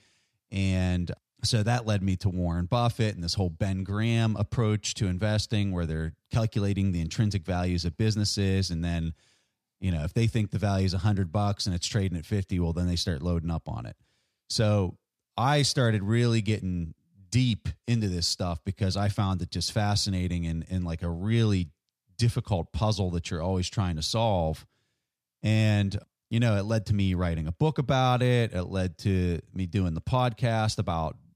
and so that led me to Warren Buffett and this whole Ben Graham approach to investing where they're calculating the intrinsic values of businesses and then you know, if they think the value is a hundred bucks and it's trading at fifty, well, then they start loading up on it. So I started really getting deep into this stuff because I found it just fascinating and and like a really difficult puzzle that you're always trying to solve. And, you know, it led to me writing a book about it. It led to me doing the podcast about